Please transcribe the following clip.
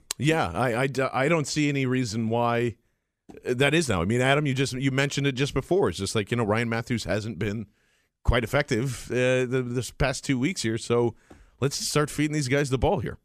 Yeah, I, I I don't see any reason why that is now. I mean Adam, you just you mentioned it just before. It's just like, you know, Ryan Matthews hasn't been quite effective uh, the, this past two weeks here. So, let's start feeding these guys the ball here.